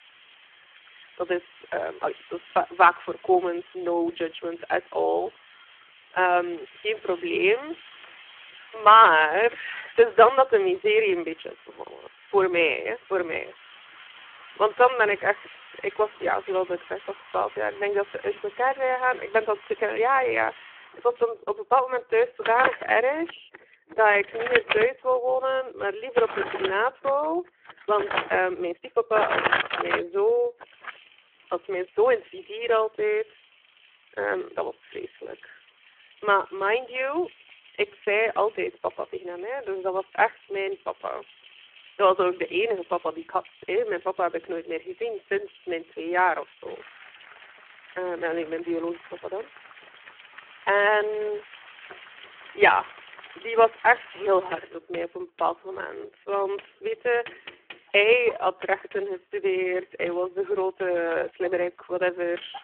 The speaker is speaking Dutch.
Dat is, um, dat is vaak voorkomend, no judgment at all. Um, geen probleem. Maar het is dan dat de miserie een beetje is begonnen. Voor mij. Voor mij. Want dan ben ik echt. Ik was, ja, zoals ik zeg, ik was 12 jaar. Ik denk dat ze uit elkaar zijn gegaan. Ja, ja, ja. Het was dan op een bepaald moment thuis zodanig erg dat ik niet meer thuis wil wonen, maar liever op internaat wou. Want um, mijn stiefpapa had mij, zo, had mij zo in het vizier altijd. Um, dat was vreselijk. Maar mind you, ik zei altijd papa tegen mij. Dus dat was echt mijn papa. Dat was ook de enige papa die ik had. Hè. Mijn papa heb ik nooit meer gezien sinds mijn twee jaar of zo. Um, alleen, mijn biologische papa dan. En ja, die was echt heel hard op mij op een bepaald moment. Want weet je. Hij had rechten gestudeerd, hij was de grote slimmerik, whatever